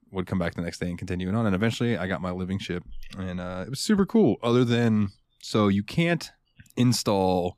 would come back the next day and continue on and eventually I got my living ship and uh, it was super cool other than so you can't install